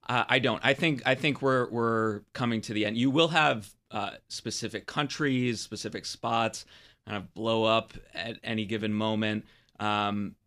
I don't. I think I think we're we're coming to the end. You will have uh, specific countries, specific spots, kind of blow up at any given moment, um,